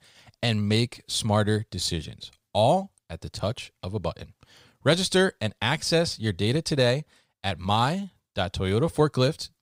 and make smarter decisions, all at the touch of a button. Register and access your data today at